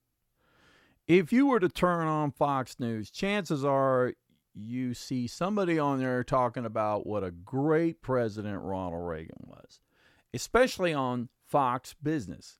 If you were to turn on Fox News, chances are you see somebody on there talking about what a great president ronald reagan was especially on fox business